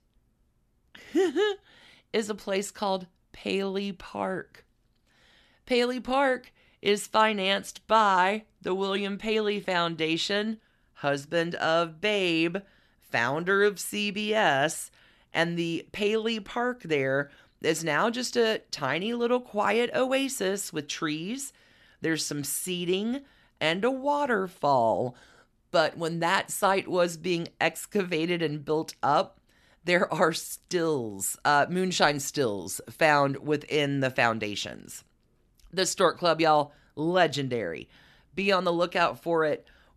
is a place called paley park Paley Park is financed by the William Paley Foundation, husband of Babe, founder of CBS. And the Paley Park there is now just a tiny little quiet oasis with trees. There's some seating and a waterfall. But when that site was being excavated and built up, there are stills, uh, moonshine stills found within the foundations. The Stork Club, y'all, legendary. Be on the lookout for it.